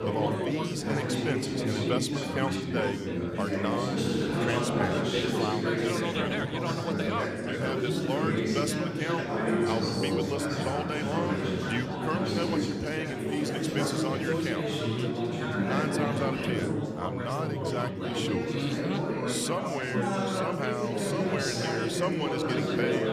of all fees and expenses in investment accounts today are non-transparent. Wow. You That's don't know incredible. they're there. You don't know what they are. You have this large investment account I'll meet with listeners all day long. Do you currently know what you're paying in fees and expenses on your account? Mm-hmm. Nine times out of 10, I'm not exactly sure. Mm-hmm. Somewhere, somehow, somewhere in here, someone is getting paid.